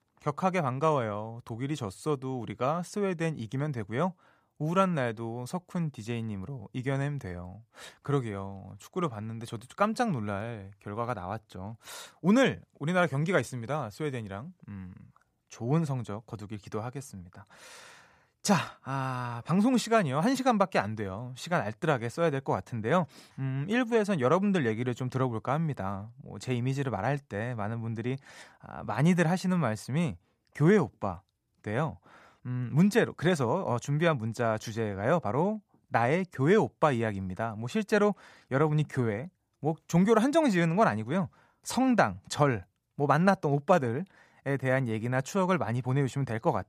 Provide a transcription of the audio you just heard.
격하게 반가워요 독일이 졌어도 우리가 스웨덴 이기면 되고요 우울한 날도 석훈 DJ님으로 이겨내면 돼요. 그러게요. 축구를 봤는데 저도 깜짝 놀랄 결과가 나왔죠. 오늘 우리나라 경기가 있습니다. 스웨덴이랑 음. 좋은 성적 거두길 기도하겠습니다. 자, 아, 방송 시간이요 한 시간밖에 안 돼요. 시간 알뜰하게 써야 될것 같은데요. 음, 일부에서 여러분들 얘기를 좀 들어볼까 합니다. 뭐제 이미지를 말할 때 많은 분들이 아, 많이들 하시는 말씀이 교회 오빠대요. 음, 문제로 그래서 어 준비한 문자 주제가요. 바로 나의 교회 오빠 이야기입니다. 뭐 실제로 여러분이 교회 뭐 종교를 한정 지으는 건 아니고요. 성당, 절뭐 만났던 오빠들에 대한 얘기나 추억을 많이 보내주시면 될것